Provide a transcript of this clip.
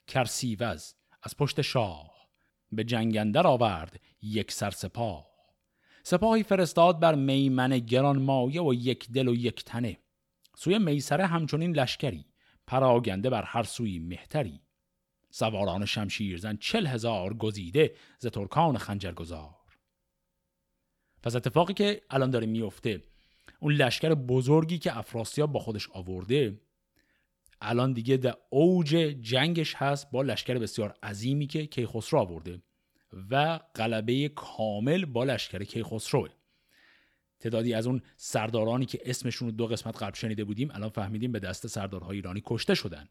کرسیوز از پشت شاه به جنگنده را آورد یک سر سپاه سپاهی فرستاد بر میمن گران مایه و یک دل و یک تنه سوی میسره همچنین لشکری پراگنده بر هر سوی مهتری سواران شمشیر زن چل هزار گزیده ز ترکان خنجر پس اتفاقی که الان داره میفته اون لشکر بزرگی که افراسیا با خودش آورده الان دیگه در اوج جنگش هست با لشکر بسیار عظیمی که کیخسرو آورده و قلبه کامل با لشکر کیخسرو تعدادی از اون سردارانی که اسمشون رو دو قسمت قبل شنیده بودیم الان فهمیدیم به دست سردارهای ایرانی کشته شدن